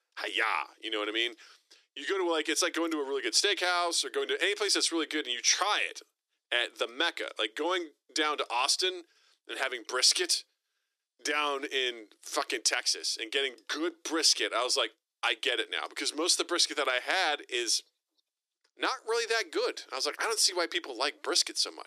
haya, you know what I mean? You go to like, it's like going to a really good steakhouse or going to any place that's really good and you try it at the Mecca. Like going down to Austin and having brisket down in fucking Texas and getting good brisket. I was like, I get it now because most of the brisket that I had is not really that good. I was like, I don't see why people like brisket so